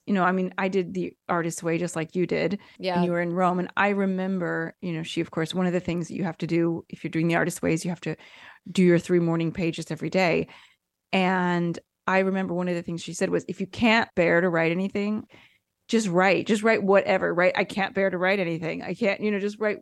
you know, I mean, I did the artist's way, just like you did. Yeah. when you were in Rome, and I remember, you know, she, of course, one of the things that you have to do if you're doing the artist's way is you have to do your three morning pages every day. And I remember one of the things she said was, if you can't bear to write anything. Just write, just write whatever, right? I can't bear to write anything. I can't, you know, just write